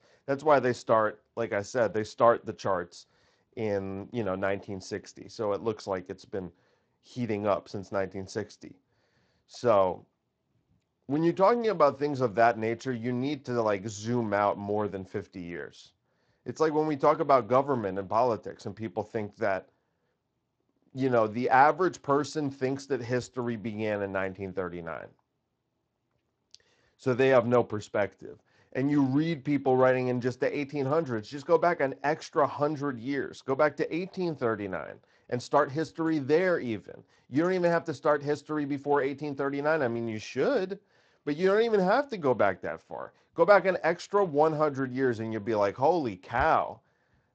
that's why they start like i said they start the charts in you know 1960 so it looks like it's been heating up since 1960 so when you're talking about things of that nature you need to like zoom out more than 50 years it's like when we talk about government and politics and people think that you know the average person thinks that history began in 1939 so they have no perspective and you read people writing in just the 1800s just go back an extra 100 years go back to 1839 and start history there even you don't even have to start history before 1839 i mean you should but you don't even have to go back that far go back an extra 100 years and you'll be like holy cow